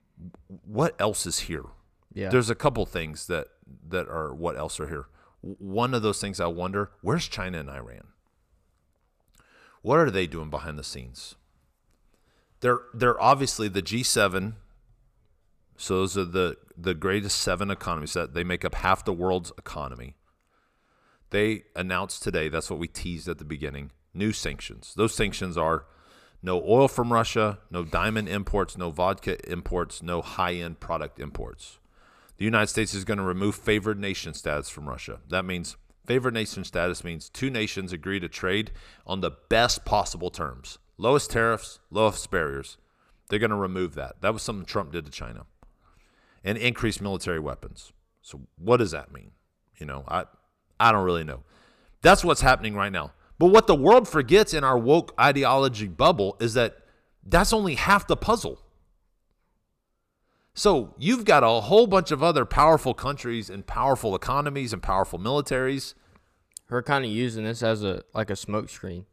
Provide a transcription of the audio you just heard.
what else is here? Yeah. there's a couple things that, that are what else are here. One of those things I wonder where's China and Iran? What are they doing behind the scenes? they're they're obviously the G7 so those are the the greatest seven economies that they make up half the world's economy. They announced today that's what we teased at the beginning new sanctions. Those sanctions are no oil from Russia, no diamond imports, no vodka imports, no high-end product imports. United States is going to remove favored nation status from Russia. That means favored nation status means two nations agree to trade on the best possible terms. Lowest tariffs, lowest barriers. They're going to remove that. That was something Trump did to China. And increase military weapons. So what does that mean? You know, I I don't really know. That's what's happening right now. But what the world forgets in our woke ideology bubble is that that's only half the puzzle. So you've got a whole bunch of other powerful countries and powerful economies and powerful militaries, are kind of using this as a like a smoke screen,